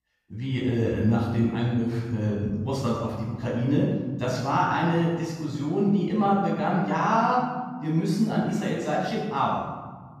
wie äh, nach dem Angriff äh, Russlands auf die Ukraine. Das war eine Diskussion, die immer begann, ja, wir müssen an Israels Seite stehen, aber